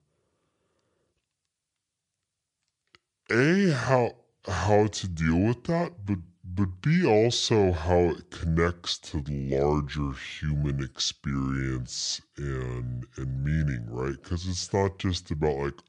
a how, how to deal with that but but b also how it connects to the larger human experience and and meaning right because it's not just about like